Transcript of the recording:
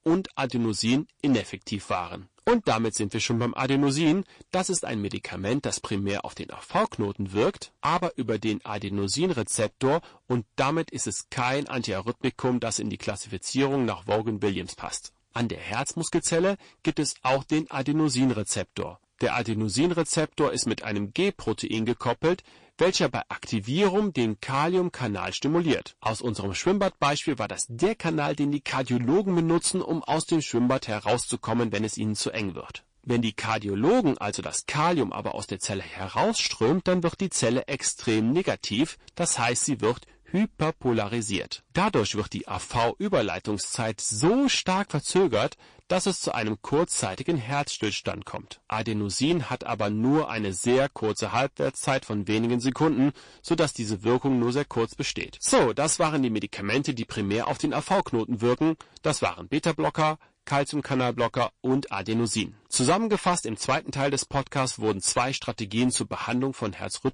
und Adenosin ineffektiv waren. Und damit sind wir schon beim Adenosin, das ist ein Medikament, das primär auf den AV-Knoten wirkt, aber über den Adenosinrezeptor und damit ist es kein Antiarrhythmikum, das in die Klassifizierung nach Vaughan Williams passt. An der Herzmuskelzelle gibt es auch den Adenosinrezeptor. Der Adenosinrezeptor ist mit einem G-Protein gekoppelt, welcher bei Aktivierung den Kaliumkanal stimuliert. Aus unserem Schwimmbadbeispiel war das der Kanal, den die Kardiologen benutzen, um aus dem Schwimmbad herauszukommen, wenn es ihnen zu eng wird. Wenn die Kardiologen also das Kalium aber aus der Zelle herausströmt, dann wird die Zelle extrem negativ, das heißt, sie wird Hyperpolarisiert. Dadurch wird die AV-Überleitungszeit so stark verzögert, dass es zu einem kurzzeitigen Herzstillstand kommt. Adenosin hat aber nur eine sehr kurze Halbwertszeit von wenigen Sekunden, so dass diese Wirkung nur sehr kurz besteht. So, das waren die Medikamente, die primär auf den AV-Knoten wirken. Das waren Beta-Blocker, Calciumkanalblocker und Adenosin. Zusammengefasst im zweiten Teil des Podcasts wurden zwei Strategien zur Behandlung von